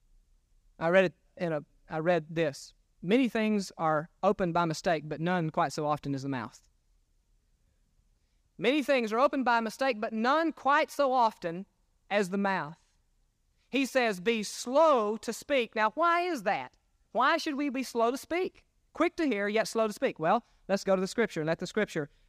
it in a i read this many things are opened by mistake but none quite so often as the mouth many things are opened by mistake but none quite so often as the mouth he says be slow to speak now why is that why should we be slow to speak quick to hear yet slow to speak well let's go to the scripture and let the scripture